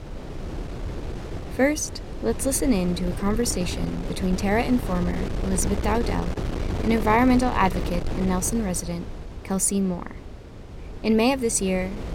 First, let's listen in to a conversation between Tara informer Elizabeth Dowdell, an environmental advocate, and Nelson resident Kelsey Moore. In May of this year,